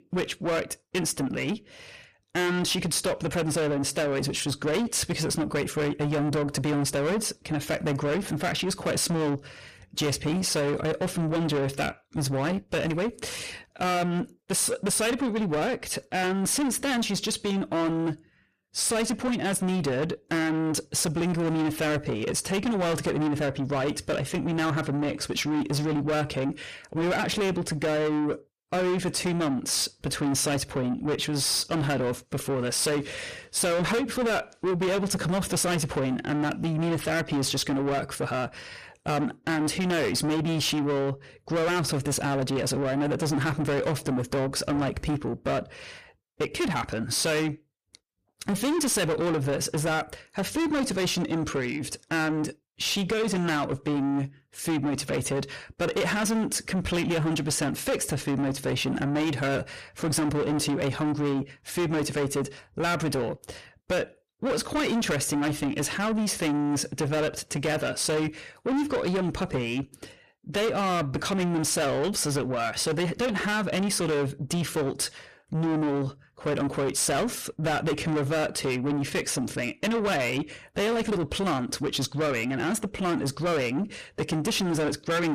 which worked instantly. And she could stop the prednisolone steroids, which was great because it's not great for a young dog to be on steroids, it can affect their growth. In fact, she is quite a small GSP. So I often wonder if that is why. But anyway, um, the, the cider point really worked. And since then, she's just been on Cytopoint as needed and sublingual immunotherapy. It's taken a while to get the immunotherapy right, but I think we now have a mix which re- is really working. And we were actually able to go over two months between cytopoint which was unheard of before this so, so i'm hopeful that we'll be able to come off the cytopoint and that the immunotherapy is just going to work for her um, and who knows maybe she will grow out of this allergy as it were i know that doesn't happen very often with dogs unlike people but it could happen so a thing to say about all of this is that her food motivation improved and she goes in and out of being Food motivated, but it hasn't completely 100% fixed her food motivation and made her, for example, into a hungry, food motivated Labrador. But what's quite interesting, I think, is how these things developed together. So when you've got a young puppy, they are becoming themselves, as it were. So they don't have any sort of default, normal quote unquote self that they can revert to when you fix something in a way they are like a little plant, which is growing. And as the plant is growing, the conditions that it's